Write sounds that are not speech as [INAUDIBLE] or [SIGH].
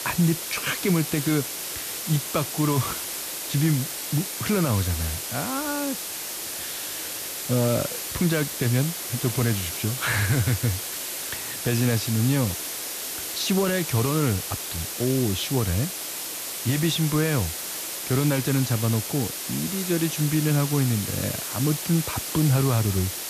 한입 쫙 깨물 때그입 밖으로 집이 흘러나오잖아요. 아 어, 풍작되면 좀 보내주십시오. 베지나 [LAUGHS] 씨는요, 10월에 결혼을 앞둔. 오, 10월에 예비 신부예요. 결혼 날짜는 잡아놓고 이리저리 준비는 하고 있는데 아무튼 바쁜 하루하루를